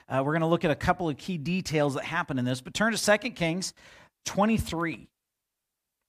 uh, we're going to look at a couple of key details that happen in this but turn to 2 kings 23